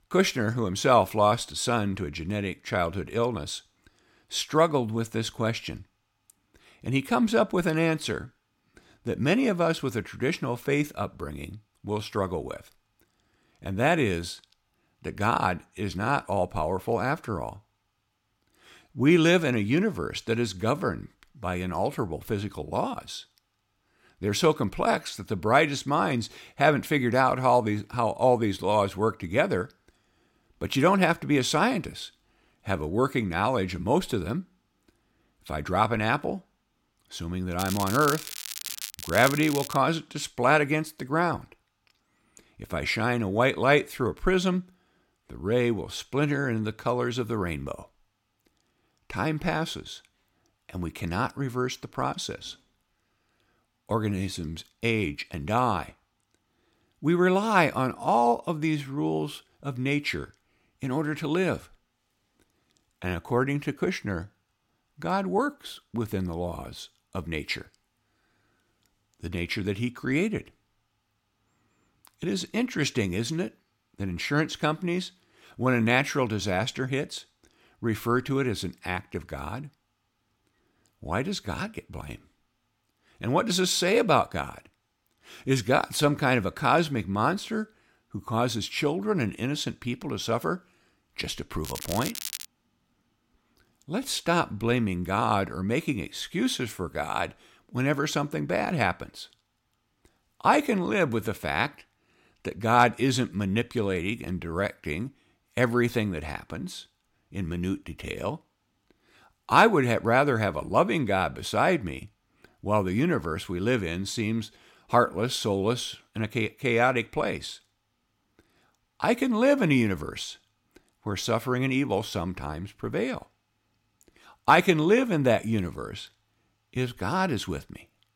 Kushner, who himself lost a son to a genetic childhood illness, struggled with this question. And he comes up with an answer that many of us with a traditional faith upbringing will struggle with, and that is that God is not all powerful after all. We live in a universe that is governed by inalterable physical laws. They're so complex that the brightest minds haven't figured out how all these, how all these laws work together. But you don't have to be a scientist, have a working knowledge of most of them. If I drop an apple, Assuming that I am on earth, gravity will cause it to splat against the ground. If I shine a white light through a prism, the ray will splinter in the colors of the rainbow. Time passes, and we cannot reverse the process. Organisms age and die. We rely on all of these rules of nature in order to live. And according to Kushner, God works within the laws. Of nature, the nature that He created. It is interesting, isn't it, that insurance companies, when a natural disaster hits, refer to it as an act of God? Why does God get blamed? And what does this say about God? Is God some kind of a cosmic monster who causes children and innocent people to suffer just to prove a point? Let's stop blaming God or making excuses for God whenever something bad happens. I can live with the fact that God isn't manipulating and directing everything that happens in minute detail. I would rather have a loving God beside me while the universe we live in seems heartless, soulless, and a chaotic place. I can live in a universe where suffering and evil sometimes prevail. I can live in that universe if God is with me.